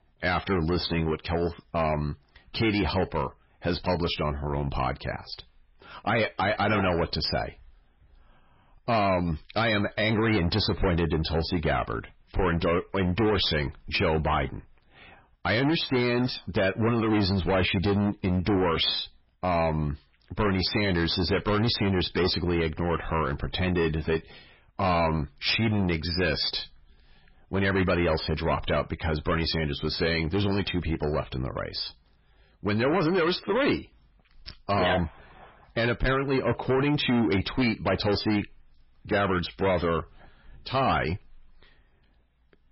after listening what um, Katie helper has published on her own podcast. I, I, I don't know what to say. Um, I am angry and disappointed in Tulsi Gabbard for indor- endorsing Joe Biden. I understand that one of the reasons why she didn't endorse um, Bernie Sanders is that Bernie Sanders basically ignored her and pretended that um, she didn't exist when everybody else had dropped out because Bernie Sanders was saying there's only two people left in the race. When there wasn't, there was three. Um yeah. and apparently, according to a tweet by Tulsi Gabbard's brother Ty,